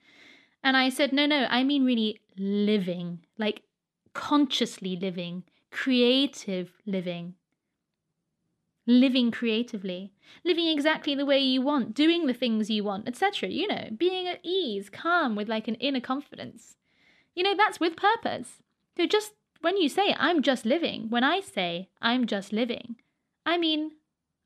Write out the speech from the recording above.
And I said, "No, no. I mean really living, like consciously living." Creative living. Living creatively. Living exactly the way you want. Doing the things you want, etc. You know, being at ease, calm with like an inner confidence. You know, that's with purpose. So just when you say, I'm just living, when I say, I'm just living, I mean,